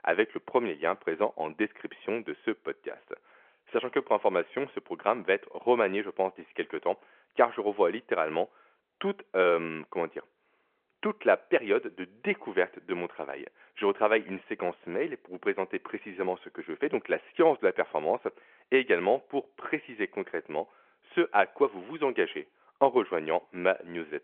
avec le premier lien présent en description de ce podcast. Sachant que pour information, ce programme va être remanié je pense d'ici quelques temps car je revois littéralement toute, euh, comment dire, toute la période de découverte de mon travail. Je retravaille une séquence mail pour vous présenter précisément ce que je fais, donc la science de la performance et également pour préciser concrètement ce à quoi vous vous engagez en rejoignant ma